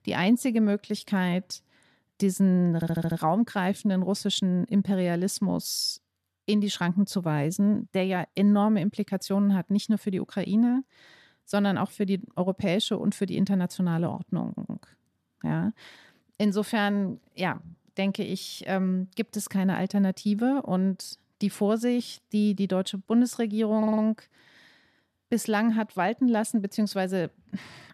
die einzige Möglichkeit, diesen raumgreifenden russischen Imperialismus in die Schranken zu weisen, der ja enorme Implikationen hat, nicht nur für die Ukraine, sondern auch für die europäische und für die internationale Ordnung. Ja. Insofern, ja, denke ich, ähm, gibt es keine Alternative. Und die Vorsicht, die die deutsche Bundesregierung bislang hat walten lassen, beziehungsweise